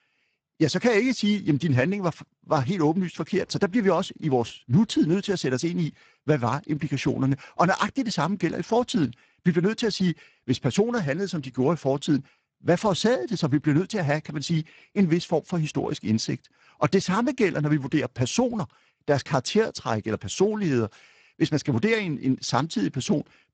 Ja, så kan jeg ikke sige, at din handling var, var helt åbenlyst forkert. Så der bliver vi også i vores nutid nødt til at sætte os ind i, hvad var implikationerne. Og nøjagtigt det samme gælder i fortiden. Vi bliver nødt til at sige, hvis personer handlede, som de gjorde i fortiden, hvad forårsagede det så? Vi bliver nødt til at have, kan man sige, en vis form for historisk indsigt. Og det samme gælder, når vi vurderer personer, deres karaktertræk eller personligheder hvis man skal vurdere en, en, samtidig person,